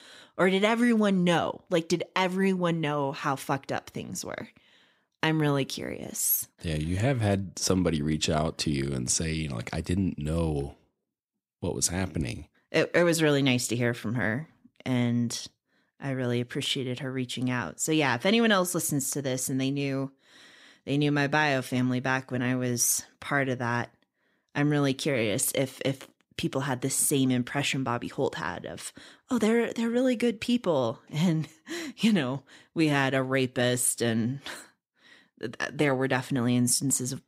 Or did everyone know? Like, did everyone know how fucked up things were? I'm really curious. Yeah, you have had somebody reach out to you and say, you know, like, I didn't know what was happening. It, it was really nice to hear from her. And I really appreciated her reaching out. So, yeah, if anyone else listens to this and they knew, they knew my bio family back when I was part of that. I'm really curious if if people had the same impression Bobby Holt had of oh they're they're really good people and you know we had a rapist and there were definitely instances of